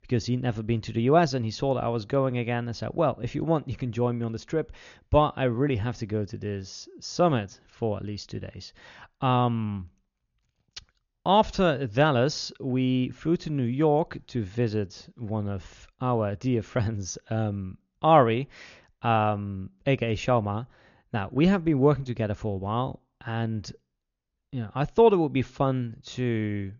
because he'd never been to the US and he saw that I was going again and said, well, if you want, you can join me on this trip. But I really have to go to this summit for at least two days. Um, after Dallas, we flew to New York to visit one of our dear friends, um, Ari. Ari. Um, aka Sharma. Now we have been working together for a while, and you know, I thought it would be fun to